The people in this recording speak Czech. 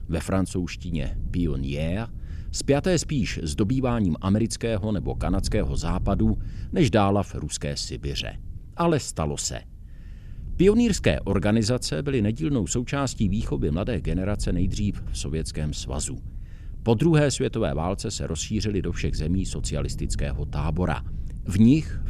ve francouzštině pionier, spjaté spíš s dobýváním amerického nebo kanadského západu, než dála v ruské Sibiře. Ale stalo se. Pionýrské organizace byly nedílnou součástí výchovy mladé generace nejdříve v Sovětském svazu. Po druhé světové válce se rozšířily do všech zemí socialistického tábora. V nich,